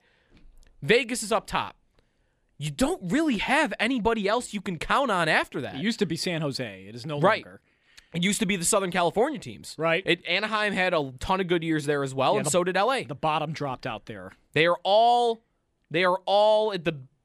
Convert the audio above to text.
Vegas is up top. You don't really have anybody else you can count on after that. It used to be San Jose, it is no right. longer. It used to be the Southern California teams. Right. It, Anaheim had a ton of good years there as well, yeah, and the, so did LA. The bottom dropped out there. They're all they are all at the